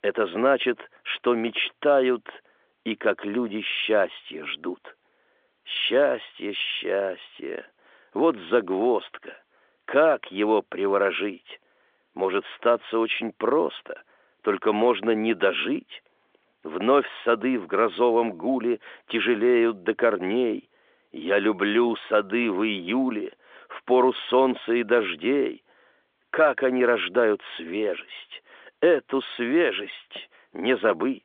это значит, что мечтают и как люди счастье ждут. Счастье, счастье, вот загвоздка, как его приворожить? Может, статься очень просто, только можно не дожить? Вновь сады в грозовом гуле тяжелеют до корней. Я люблю сады в июле, в пору солнца и дождей. Как они рождают свежесть, Эту свежесть не